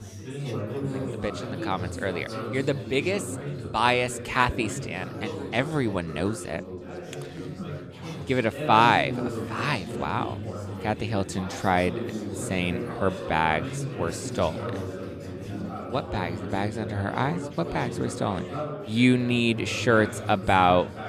Like the bitch in the comments earlier. You're the biggest biased Kathy Stan and everyone knows it give it a five a five wow kathy hilton tried saying her bags were stolen what bags the bags under her eyes what bags were stolen you need shirts about